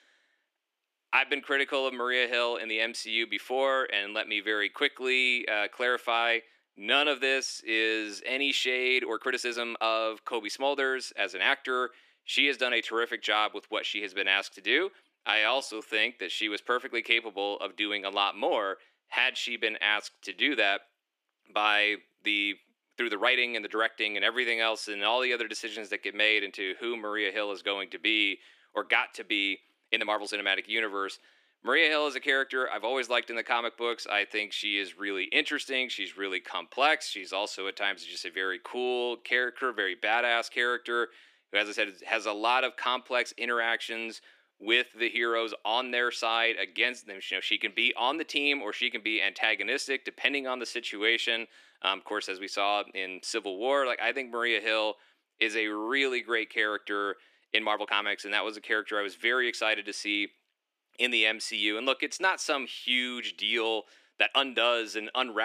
i've been critical of maria hill in the mcu before and let me very quickly uh, clarify none of this is any shade or criticism of kobe Smulders as an actor she has done a terrific job with what she has been asked to do. I also think that she was perfectly capable of doing a lot more had she been asked to do that by the through the writing and the directing and everything else and all the other decisions that get made into who Maria Hill is going to be or got to be in the Marvel Cinematic Universe. Maria Hill is a character I've always liked in the comic books. I think she is really interesting, she's really complex, she's also at times just a very cool, character, very badass character. Who, as I said, has a lot of complex interactions with the heroes on their side against them. You know, she can be on the team or she can be antagonistic, depending on the situation. Um, of course, as we saw in Civil War, like I think Maria Hill is a really great character in Marvel comics, and that was a character I was very excited to see in the MCU. And look, it's not some huge deal that undoes and